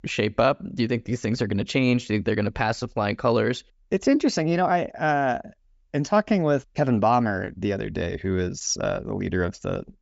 shape up? Do you think these things are going to change? Do you think they're going to pass the flying colors? It's interesting. You know, I, uh, in talking with Kevin Bommer the other day, who is uh, the leader of the